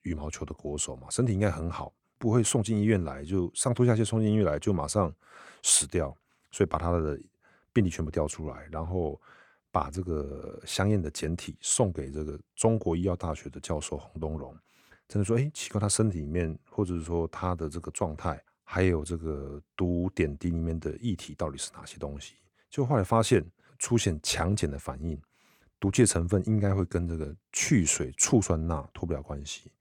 羽毛球的国手嘛，身体应该很好，不会送进医院来就上吐下泻，送进医院来就马上死掉，所以把他的病历全部调出来，然后把这个相应的简体送给这个中国医药大学的教授洪东荣，真的说，哎，奇怪，他身体里面或者是说他的这个状态。还有这个毒点滴里面的液体到底是哪些东西？就后来发现出现强碱的反应，毒剂成分应该会跟这个去水醋酸钠脱不了关系